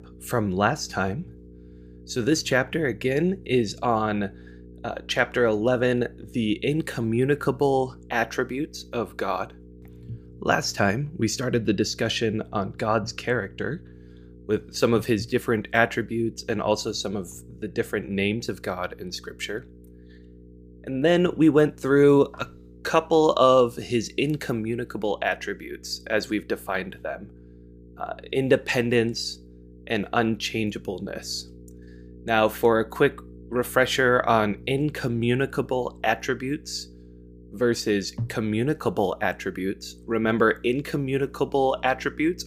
from last time. So, this chapter again is on uh, chapter 11, the incommunicable attributes of God. Last time, we started the discussion on God's character with some of his different attributes and also some of the different names of God in scripture. And then we went through a couple of his incommunicable attributes as we've defined them. Uh, independence and unchangeableness. Now, for a quick refresher on incommunicable attributes versus communicable attributes, remember, incommunicable attributes